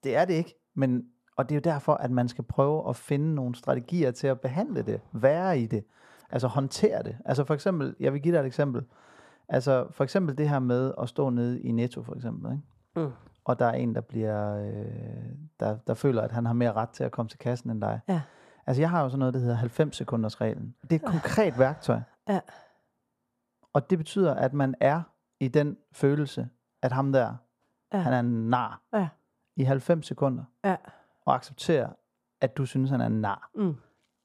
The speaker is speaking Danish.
Det er det ikke, men... Og det er jo derfor, at man skal prøve at finde nogle strategier til at behandle det, være i det, altså håndtere det. Altså for eksempel, jeg vil give dig et eksempel. Altså for eksempel det her med at stå nede i Netto for eksempel, ikke? Mm. Og der er en, der bliver øh, der, der føler, at han har mere ret til at komme til kassen end dig. Ja. Altså jeg har jo sådan noget, der hedder 90-sekunders-reglen. Det er et ja. konkret værktøj. Ja. Og det betyder, at man er i den følelse, at ham der, ja. han er en nar, ja. i 90 sekunder. Ja og acceptere at du synes han er nær, mm.